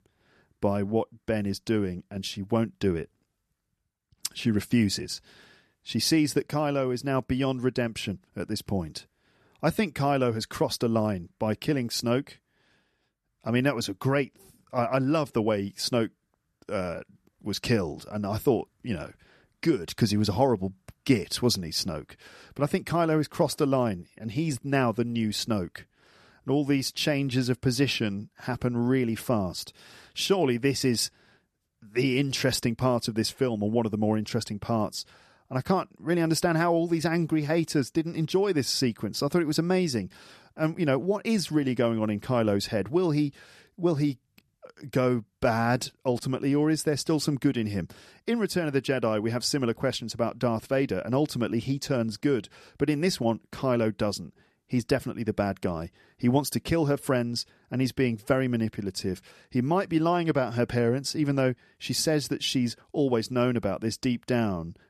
by what ben is doing and she won't do it she refuses she sees that kylo is now beyond redemption at this point i think kylo has crossed a line by killing snoke i mean that was a great I love the way Snoke uh, was killed, and I thought, you know, good because he was a horrible git, wasn't he, Snoke? But I think Kylo has crossed a line, and he's now the new Snoke. And all these changes of position happen really fast. Surely this is the interesting part of this film, or one of the more interesting parts. And I can't really understand how all these angry haters didn't enjoy this sequence. I thought it was amazing, and um, you know, what is really going on in Kylo's head? Will he? Will he? Go bad ultimately, or is there still some good in him? In Return of the Jedi, we have similar questions about Darth Vader, and ultimately he turns good. But in this one, Kylo doesn't. He's definitely the bad guy. He wants to kill her friends, and he's being very manipulative. He might be lying about her parents, even though she says that she's always known about this deep down